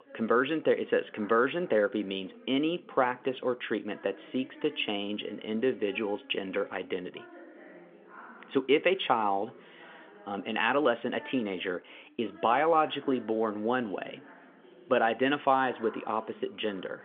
Conversion—it says conversion therapy means any practice or treatment that seeks to change an individual's gender identity. So, if a child, um, an adolescent, a teenager is biologically born one way, but identifies with the opposite gender,